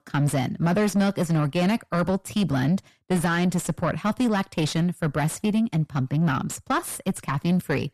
comes in. Mother's Milk is an organic herbal tea blend designed to support healthy lactation for breastfeeding and pumping moms. Plus, it's caffeine free.